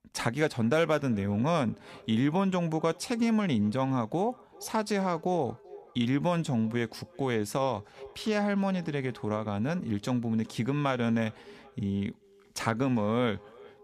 자기가 전달받은 내용은 일본 정부가 책임을 인정하고 사죄하고 일본 정부의 국고에서 피해 할머니들에게 돌아가는 일정 부분의 기금 마련의이 자금을